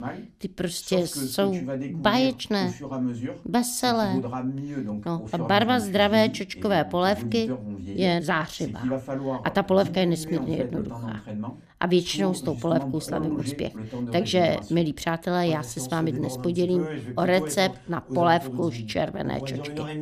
ty prostě jsou baječné, veselé. No, ta barva zdravé čočkové polévky je zářivá. A ta polévka je nesmírně jednoduchá. A většinou s tou polévkou slavím úspěch. Takže, milí přátelé, já se s vámi dnes podělím o recept na polévku z červené čočky.